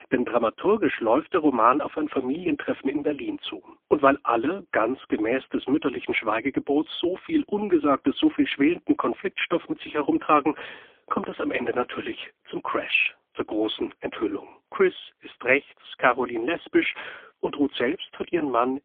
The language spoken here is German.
Denn dramaturgisch läuft der Roman auf ein Familientreffen in Berlin zu. Und weil alle, ganz gemäß des mütterlichen Schweigegebots, so viel Ungesagtes, so viel schwelenden Konfliktstoff mit sich herumtragen, kommt es am Ende natürlich zum Crash, zur großen Enthüllung. Chris ist rechts, Caroline lesbisch und Ruth selbst hat ihren Mann